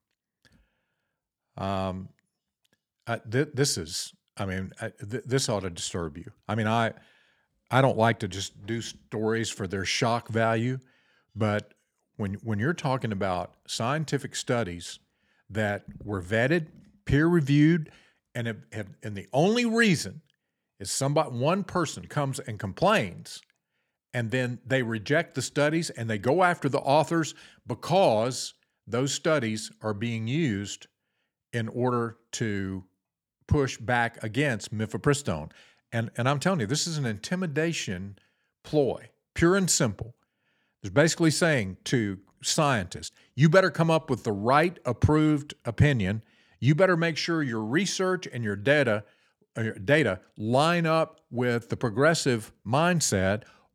Um uh, th- this is I mean th- this ought to disturb you. I mean I I don't like to just do stories for their shock value, but when when you're talking about scientific studies that were vetted, peer-reviewed and have and the only reason is somebody one person comes and complains and then they reject the studies and they go after the authors because those studies are being used in order to, Push back against Mifepristone. And, and I'm telling you, this is an intimidation ploy, pure and simple. It's basically saying to scientists, you better come up with the right approved opinion. You better make sure your research and your data, your data line up with the progressive mindset,